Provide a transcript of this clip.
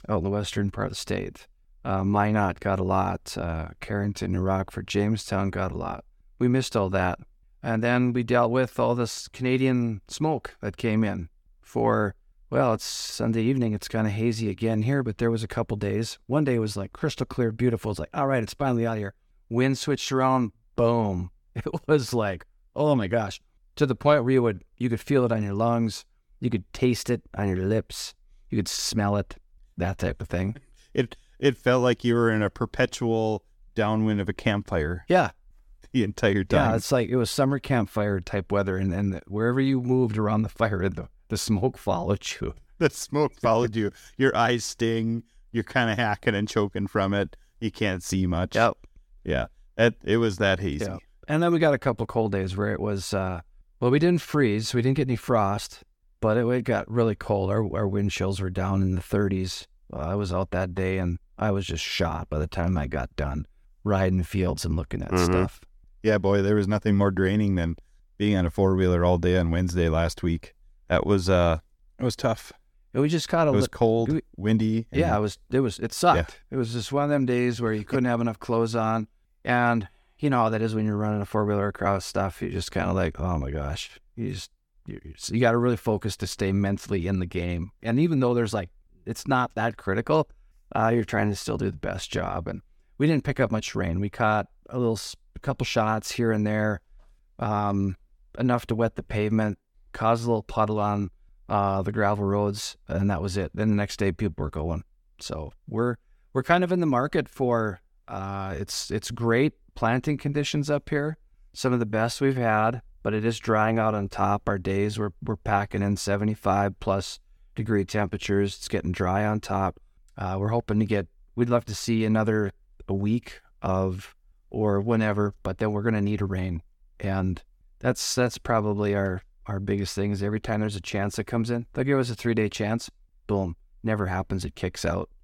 Out oh, in the western part of the state, uh, Minot got a lot. Uh, Carrington, Iraq for Jamestown got a lot. We missed all that, and then we dealt with all this Canadian smoke that came in. For well, it's Sunday evening. It's kind of hazy again here, but there was a couple days. One day it was like crystal clear, beautiful. It's like all right, it's finally out of here. Wind switched around. Boom! It was like oh my gosh. To the point where you would you could feel it on your lungs, you could taste it on your lips, you could smell it. That type of thing, it it felt like you were in a perpetual downwind of a campfire. Yeah, the entire time. Yeah, it's like it was summer campfire type weather, and, and then wherever you moved around the fire, the the smoke followed you. The smoke followed you. Your eyes sting. You're kind of hacking and choking from it. You can't see much. Yep. Yeah. It it was that hazy. Yep. And then we got a couple of cold days where it was. uh, Well, we didn't freeze. So we didn't get any frost. But it, it got really cold. Our, our wind chills were down in the thirties. Well, I was out that day, and I was just shot. By the time I got done riding fields and looking at mm-hmm. stuff, yeah, boy, there was nothing more draining than being on a four wheeler all day on Wednesday last week. That was uh, It was tough. It was just kind of it was li- cold, we, windy. Yeah, it was. It was. It sucked. Yeah. It was just one of them days where you couldn't have enough clothes on, and you know how that is when you're running a four wheeler across stuff. You are just kind of like, oh my gosh, you just. So you got to really focus to stay mentally in the game, and even though there's like it's not that critical, uh, you're trying to still do the best job. And we didn't pick up much rain. We caught a little, a couple shots here and there, um, enough to wet the pavement, cause a little puddle on uh, the gravel roads, and that was it. Then the next day, people were going. So we're we're kind of in the market for uh, it's it's great planting conditions up here, some of the best we've had but it is drying out on top our days we're, we're packing in 75 plus degree temperatures it's getting dry on top uh, we're hoping to get we'd love to see another a week of or whenever but then we're going to need a rain and that's that's probably our, our biggest thing is every time there's a chance that comes in they'll give us a three day chance boom never happens it kicks out